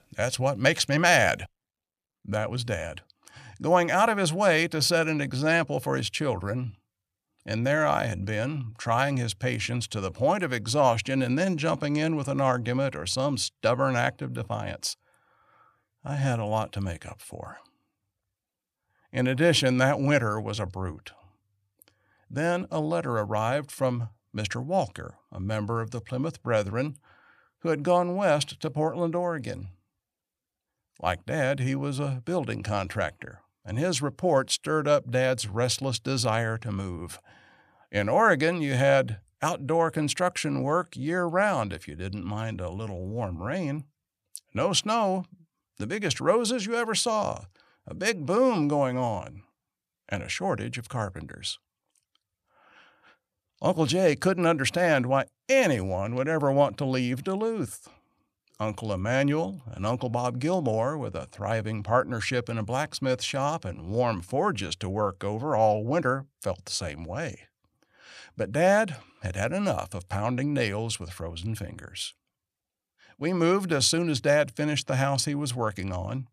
That's what makes me mad. That was Dad, going out of his way to set an example for his children. And there I had been, trying his patience to the point of exhaustion and then jumping in with an argument or some stubborn act of defiance. I had a lot to make up for. In addition, that winter was a brute. Then a letter arrived from Mr. Walker, a member of the Plymouth Brethren, who had gone west to Portland, Oregon. Like Dad, he was a building contractor, and his report stirred up Dad's restless desire to move. In Oregon you had outdoor construction work year round if you didn't mind a little warm rain no snow the biggest roses you ever saw a big boom going on and a shortage of carpenters Uncle Jay couldn't understand why anyone would ever want to leave Duluth Uncle Emmanuel and Uncle Bob Gilmore with a thriving partnership in a blacksmith shop and warm forges to work over all winter felt the same way but Dad had had enough of pounding nails with frozen fingers. We moved as soon as Dad finished the house he was working on,